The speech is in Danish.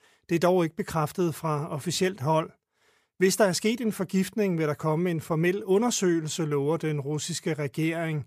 Det er dog ikke bekræftet fra officielt hold. Hvis der er sket en forgiftning, vil der komme en formel undersøgelse, lover den russiske regering.